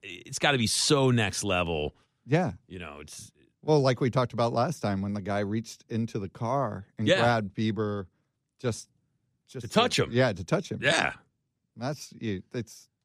it's got to be so next level yeah you know it's well like we talked about last time when the guy reached into the car and yeah. grabbed bieber just just to, to touch him yeah to touch him yeah that's